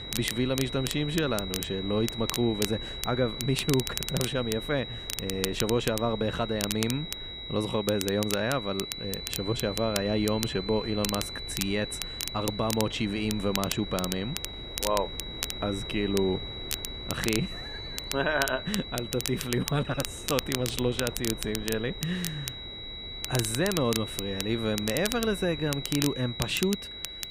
בשביל המשתמשים שלנו שלא יתמכרו וזה, אגב מישהו כתב שם יפה, שבוע שעבר באחד הימים, אני לא זוכר באיזה יום זה היה אבל שבוע שעבר היה יום שבו אילון מאסק צייץ 470 ומשהו פעמים, וואו, אז כאילו, אחי. אל תטיף לי מה לעשות עם השלושה הציוצים שלי. אז זה מאוד מפריע לי, ומעבר לזה גם כאילו הם פשוט